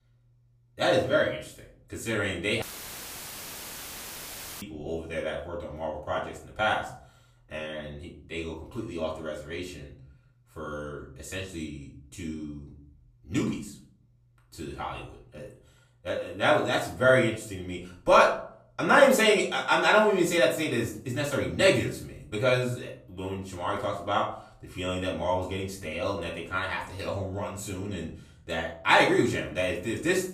that is very interesting. Considering they have people over there that have worked on Marvel projects in the past, and they go completely off the reservation for essentially two newbies to Hollywood. That, that, that's very interesting to me. But I'm not even saying, I, I don't even say that to say that it's, it's necessarily negative to me because when Shamari talks about the feeling that was getting stale and that they kind of have to hit a home run soon, and that I agree with him that if, if this